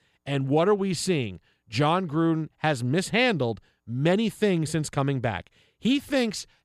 and what are we seeing john gruden has mishandled many things since coming back he thinks,